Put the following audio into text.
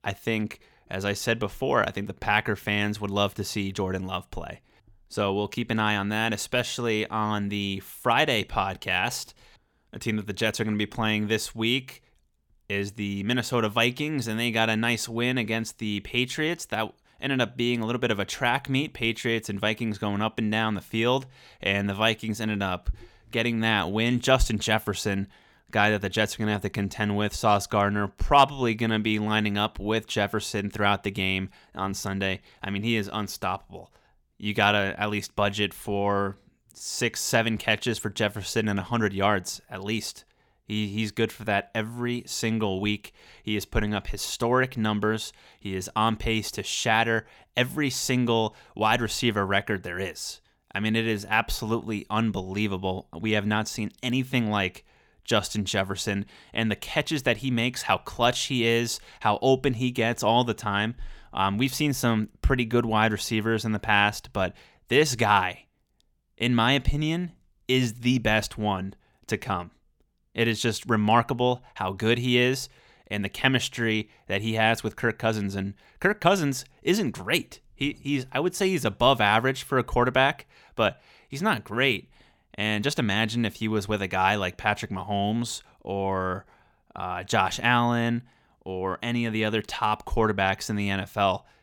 I think, as I said before, I think the Packer fans would love to see Jordan Love play. So we'll keep an eye on that, especially on the Friday podcast. A team that the Jets are going to be playing this week is the Minnesota Vikings. And they got a nice win against the Patriots. That. Ended up being a little bit of a track meet. Patriots and Vikings going up and down the field. And the Vikings ended up getting that win. Justin Jefferson, guy that the Jets are going to have to contend with. Sauce Gardner, probably going to be lining up with Jefferson throughout the game on Sunday. I mean, he is unstoppable. You got to at least budget for six, seven catches for Jefferson and 100 yards at least. He's good for that every single week. He is putting up historic numbers. He is on pace to shatter every single wide receiver record there is. I mean, it is absolutely unbelievable. We have not seen anything like Justin Jefferson and the catches that he makes, how clutch he is, how open he gets all the time. Um, we've seen some pretty good wide receivers in the past, but this guy, in my opinion, is the best one to come. It is just remarkable how good he is, and the chemistry that he has with Kirk Cousins. And Kirk Cousins isn't great. He, he's I would say he's above average for a quarterback, but he's not great. And just imagine if he was with a guy like Patrick Mahomes or uh, Josh Allen or any of the other top quarterbacks in the NFL.